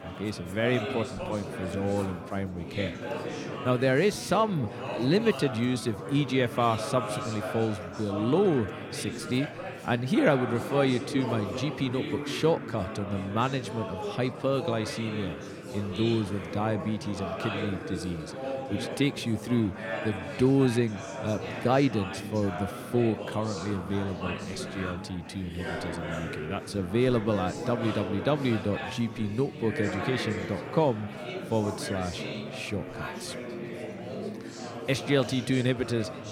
Okay, it's a very important point for us all in primary care. Now, there is some limited use if EGFR subsequently falls below 60. And here I would refer you to my GP Notebook Shortcut on the Management of Hyperglycemia in Those with Diabetes and Kidney Disease, which takes you through the dosing uh, guidance for the four currently available SGLT2 inhibitors in the UK. That's available at www.gpnotebookeducation.com forward slash shortcuts. SGLT2 inhibitors